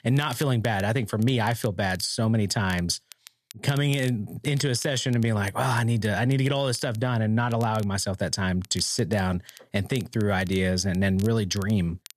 and not feeling bad. I think for me, I feel bad so many times coming in, into a session and being like, "Well, oh, I need to, I need to get all this stuff done," and not allowing myself that time to sit down and think through ideas and then really dream,